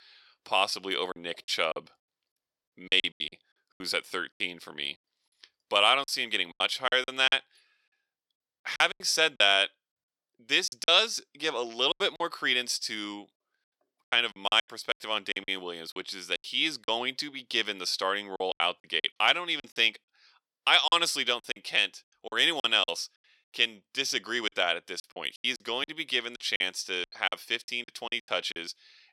possibly over Nick Chubb. Maybe who's at 13 for me, but I don't see him getting much higher than that. Having said that, this does give a little bit more credence to kind of my perspective on Damian Williams, which is that he is going to be given the starting role out the gate. I don't even think, I honestly don't think Kent or anyone else can disagree with that at this point. He is going to be given the chance to have 15 to 20 touches.